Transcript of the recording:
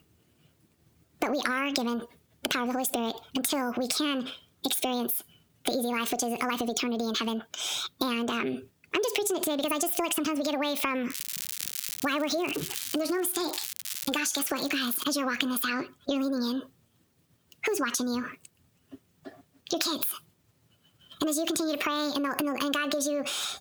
but we are given the power of the Holy Spirit until we can experience the easy life, which is a life of eternity in heaven. And um, I'm just preaching it today because I just feel like sometimes we get away from why we're here. And there's no mistake. And gosh, guess what, you guys? As you're walking this out, you're leaning in. Who's watching you? Your kids. And as you continue to pray and, the, and, the, and God gives you